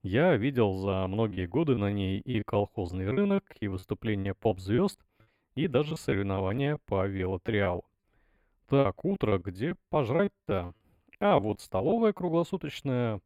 Я видел за многие годы на ней и колхозный рынок, и выступления поп-звезд, и даже соревнования по велотриалу. Так, утро, где пожрать-то? А вот столовая круглосуточная